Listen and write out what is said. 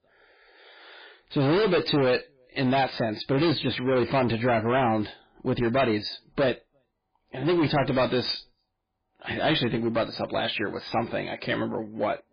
So, there's a little bit to it in that sense, but it is just really fun to drive around with your buddies. But I think we talked about this. I actually think we brought this up last year with something. I can't remember what